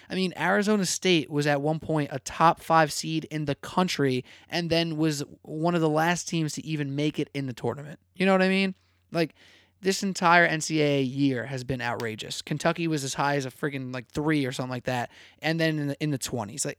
I mean, Arizona State was at one point a top five seed in the country, and then was one of the last teams to even make it in the tournament. You know what I mean? Like. This entire NCAA year has been outrageous. Kentucky was as high as a freaking like 3 or something like that and then in the, in the 20s. Like